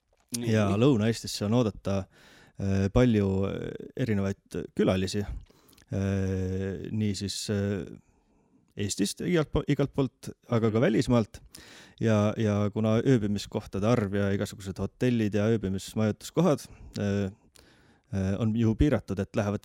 . ja Lõuna-Eestisse on oodata palju erinevaid külalisi . niisiis . Eestist igalt , igalt poolt , aga ka välismaalt . ja , ja kuna ööbimiskohtade arv ja igasugused hotellid ja ööbimismajutuskohad öö, öö, on ju piiratud , et lähevad